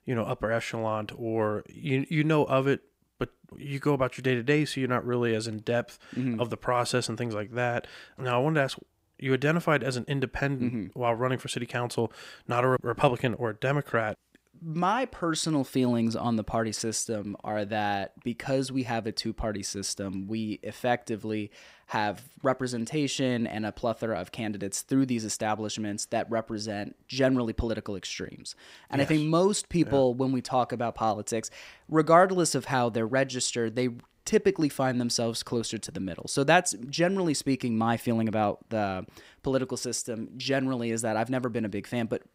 you know, upper echelon, or, you you know, of it, but you go about your day to day, so you're not really as in depth mm-hmm. of the process and things like that. Now, I wanted to ask you identified as an independent mm-hmm. while running for city council, not a Republican or a Democrat. My personal feelings on the party system are that because we have a two party system, we effectively have representation and a plethora of candidates through these establishments that represent generally political extremes. And yeah. I think most people, yeah. when we talk about politics, regardless of how they're registered, they typically find themselves closer to the middle. So that's generally speaking my feeling about the political system generally is that I've never been a big fan, but